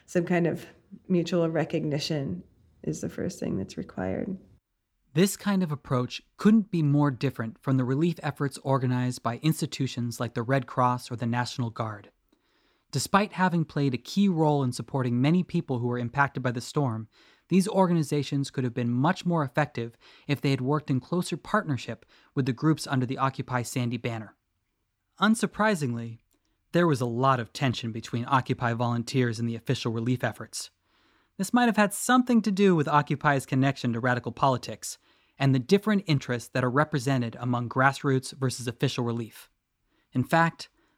some kind of mutual recognition is the first thing that's required. This kind of approach couldn't be more different from the relief efforts organized by institutions like the Red Cross or the National Guard. Despite having played a key role in supporting many people who were impacted by the storm, these organizations could have been much more effective if they had worked in closer partnership with the groups under the Occupy Sandy banner. Unsurprisingly, there was a lot of tension between Occupy volunteers and the official relief efforts. This might have had something to do with Occupy's connection to radical politics and the different interests that are represented among grassroots versus official relief. In fact,